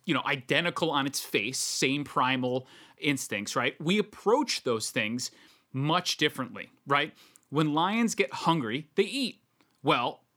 you know identical on its face same primal instincts right we approach those things much differently right when lions get hungry they eat well